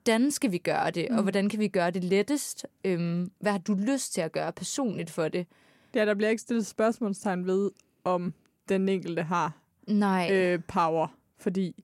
skal vi gøre det, og hvordan kan vi gøre det lettest? Øhm, hvad har du lyst til at gøre personligt for det? Ja, der bliver ikke stillet spørgsmålstegn ved, om den enkelte har Nej. Øh, power, fordi